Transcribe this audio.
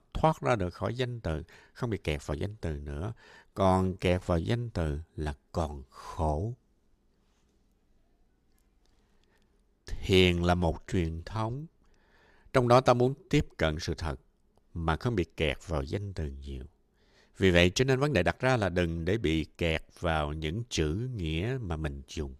thoát ra được khỏi danh từ, không bị kẹt vào danh từ nữa. Còn kẹt vào danh từ là còn khổ. Thiền là một truyền thống. Trong đó ta muốn tiếp cận sự thật mà không bị kẹt vào danh từ nhiều. Vì vậy, cho nên vấn đề đặt ra là đừng để bị kẹt vào những chữ nghĩa mà mình dùng